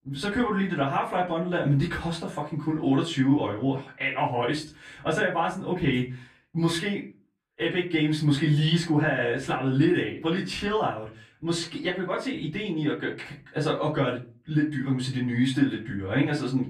så køber du lige det der Half-Life bundle der, men det koster fucking kun 28 euro, allerhøjst. Og så er jeg bare sådan, okay, måske... Epic Games måske lige skulle have slappet lidt af. Prøv lige mm. chill out. Måske, jeg kan godt se ideen i at, g- k- k- altså at gøre det lidt dyr, man kan sige, det nyeste er lidt dyre, ikke? Altså sådan,